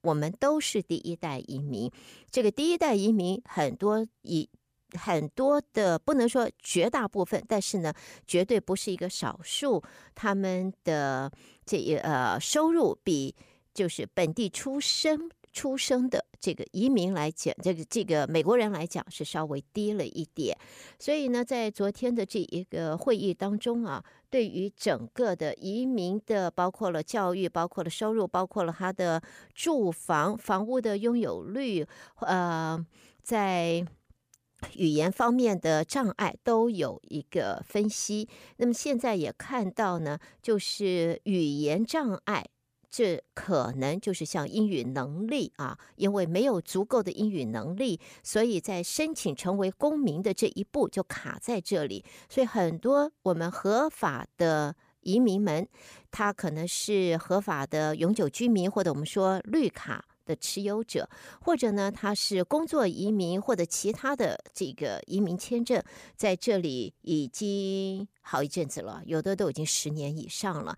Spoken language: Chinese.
我们都是第一代移民。这个第一代移民很多以很多的不能说绝大部分，但是呢，绝对不是一个少数。他们的这个、呃收入比就是本地出生出生的这个移民来讲，这个这个美国人来讲是稍微低了一点。所以呢，在昨天的这一个会议当中啊，对于整个的移民的，包括了教育，包括了收入，包括了他的住房房屋的拥有率，呃，在。语言方面的障碍都有一个分析。那么现在也看到呢，就是语言障碍，这可能就是像英语能力啊，因为没有足够的英语能力，所以在申请成为公民的这一步就卡在这里。所以很多我们合法的移民们，他可能是合法的永久居民，或者我们说绿卡。的持有者，或者呢，他是工作移民或者其他的这个移民签证，在这里已经好一阵子了，有的都已经十年以上了